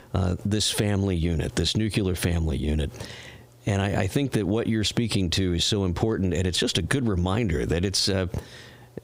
uh, this family unit, this nuclear family unit. And I, I think that what you're speaking to is so important. And it's just a good reminder that it's, uh,